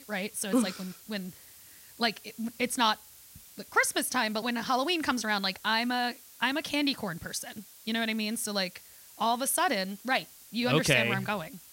right? So it's Oof. like when, when, like, it, it's not like Christmas time, but when Halloween comes around, like I'm a, I'm a candy corn person. You know what I mean? So, like, all of a sudden, right, you understand okay. where I'm going.